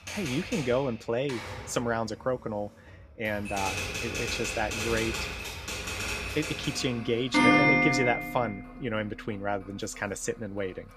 hey, you can go and play. Some rounds of Crokinole. And uh, it, it's just that great. It, it keeps you engaged and it gives you that fun, you know, in between rather than just kind of sitting and waiting.